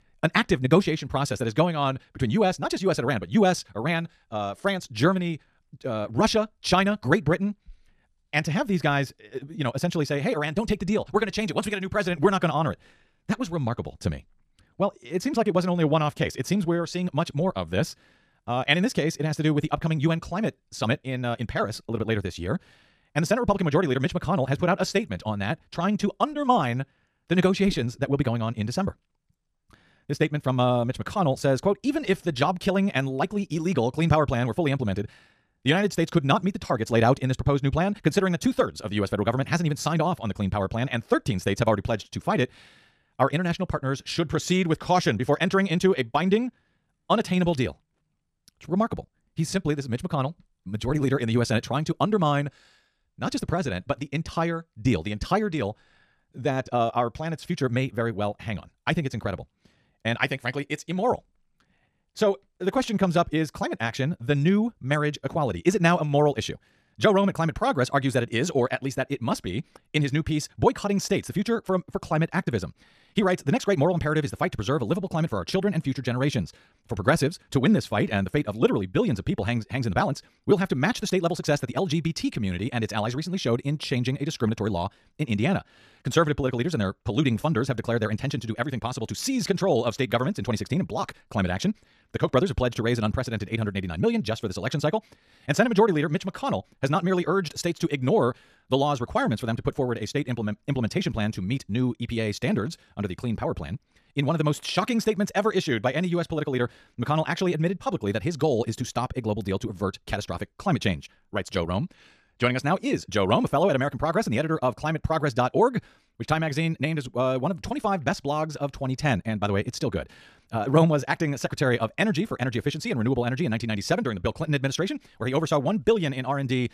an active negotiation process that is going on between U.S., not just U.S. and Iran, but U.S., Iran, uh, France, Germany. Uh, Russia, China, Great Britain, and to have these guys, you know, essentially say, "Hey, Iran, don't take the deal. We're going to change it. Once we get a new president, we're not going to honor it." That was remarkable to me. Well, it seems like it wasn't only a one-off case. It seems we're seeing much more of this, uh, and in this case, it has to do with the upcoming UN climate summit in uh, in Paris a little bit later this year and the senate republican majority leader mitch mcconnell has put out a statement on that trying to undermine the negotiations that will be going on in december this statement from uh, mitch mcconnell says quote even if the job-killing and likely illegal clean power plan were fully implemented the United States could not meet the targets laid out in this proposed new plan, considering that two thirds of the U.S. federal government hasn't even signed off on the Clean Power Plan and 13 states have already pledged to fight it. Our international partners should proceed with caution before entering into a binding, unattainable deal. It's remarkable. He's simply, this is Mitch McConnell, majority leader in the U.S. Senate, trying to undermine. Not just the president, but the entire deal, the entire deal that uh, our planet's future may very well hang on. I think it's incredible. And I think, frankly, it's immoral. So the question comes up is climate action the new marriage equality? Is it now a moral issue? Joe Rome at Climate Progress argues that it is, or at least that it must be. In his new piece, Boycotting States, the Future for, for Climate Activism, he writes The next great moral imperative is the fight to preserve a livable climate for our children and future generations. For progressives to win this fight, and the fate of literally billions of people hangs, hangs in the balance, we'll have to match the state level success that the LGBT community and its allies recently showed in changing a discriminatory law in Indiana. Conservative political leaders and their polluting funders have declared their intention to do everything possible to seize control of state governments in 2016 and block climate action. The Koch brothers have pledged to raise an unprecedented 889 million just for this election cycle, and Senate Majority Leader Mitch McConnell has not merely urged states to ignore the law's requirements for them to put forward a state implement- implementation plan to meet new EPA standards. Under the Clean Power Plan. In one of the most shocking statements ever issued by any U.S. political leader, McConnell actually admitted publicly that his goal is to stop a global deal to avert catastrophic climate change, writes Joe Rome. Joining us now is Joe Rome, a fellow at American Progress and the editor of climateprogress.org. Which Time Magazine named as uh, one of 25 best blogs of 2010, and by the way, it's still good. Uh, Rome was acting Secretary of Energy for Energy Efficiency and Renewable Energy in 1997 during the Bill Clinton administration, where he oversaw one billion in R and D